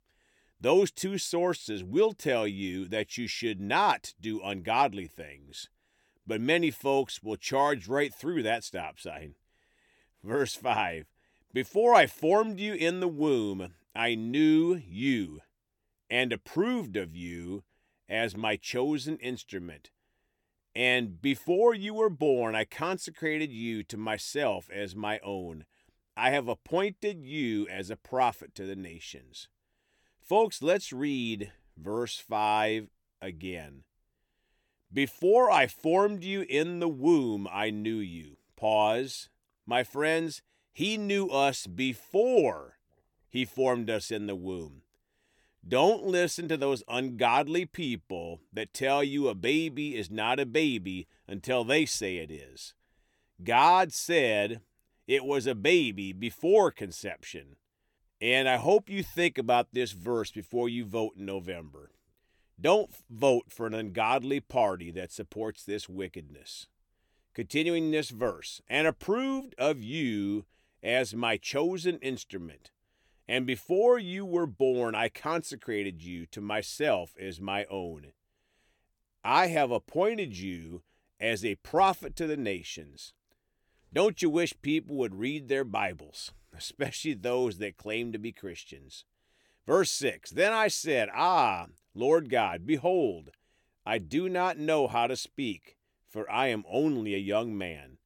Those two sources will tell you that you should not do ungodly things, but many folks will charge right through that stop sign. Verse 5 Before I formed you in the womb, I knew you and approved of you as my chosen instrument. And before you were born, I consecrated you to myself as my own. I have appointed you as a prophet to the nations. Folks, let's read verse 5 again. Before I formed you in the womb, I knew you. Pause. My friends, he knew us before he formed us in the womb. Don't listen to those ungodly people that tell you a baby is not a baby until they say it is. God said it was a baby before conception. And I hope you think about this verse before you vote in November. Don't vote for an ungodly party that supports this wickedness. Continuing this verse and approved of you as my chosen instrument. And before you were born, I consecrated you to myself as my own. I have appointed you as a prophet to the nations. Don't you wish people would read their Bibles, especially those that claim to be Christians? Verse 6 Then I said, Ah, Lord God, behold, I do not know how to speak, for I am only a young man.